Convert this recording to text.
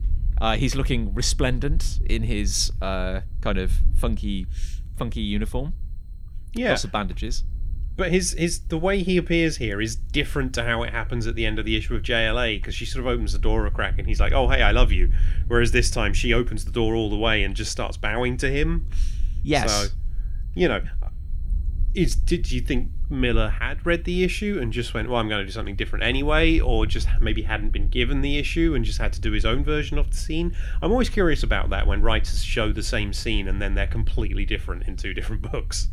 uh he's looking resplendent in his uh kind of funky funky uniform yeah lots of bandages but his, his the way he appears here is different to how it happens at the end of the issue of JLA because she sort of opens the door a crack and he's like, oh hey I love you whereas this time she opens the door all the way and just starts bowing to him. Yes so, you know is did you think Miller had read the issue and just went, well, I'm gonna do something different anyway or just maybe hadn't been given the issue and just had to do his own version of the scene? I'm always curious about that when writers show the same scene and then they're completely different in two different books